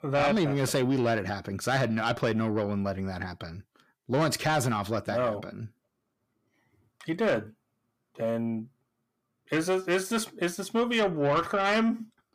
that I'm even that gonna thing. say we let it happen because I had no, I played no role in letting that happen. Lawrence Kazanoff let that no. happen. He did. And is this is this is this movie a war crime?